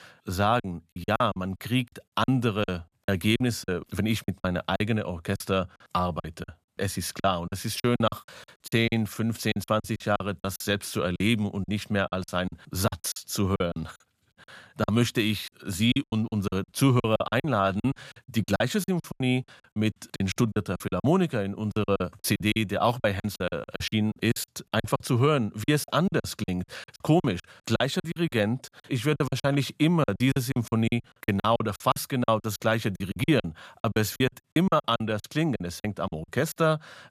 sagen: Ja, man kriegt andere Ergebnisse, wenn ich mit meinem eigenen Orchester arbeite es ist klar und es ist schön nach 10, 15, 20 Jahren das selbst zu erleben und nicht mehr als ein Satz zu hören. Da möchte ich Sie und unsere Zuhörer einladen, die gleiche Symphonie mit den Studierte Philharmoniker in unserer CD, der auch bei hensler erschienen ist, einfach zu hören, wie es anders klingt. Es ist komisch, gleicher Dirigent. Ich werde wahrscheinlich immer diese Symphonie genau oder fast genau das gleiche dirigieren, aber es wird immer anders klingen. Es hängt am Orchester,